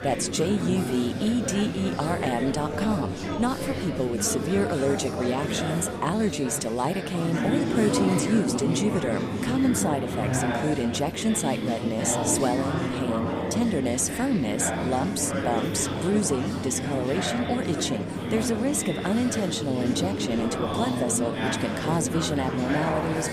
That's J U V E D E R M.com. Not for people with severe allergic reactions, allergies to lidocaine, or the proteins used in juvederm. Common side effects include injection site redness, swelling, pain, tenderness, firmness, lumps, bumps, bruising, discoloration, or itching. There's a risk of unintentional injection into a blood vessel, which can cause vision abnormalities,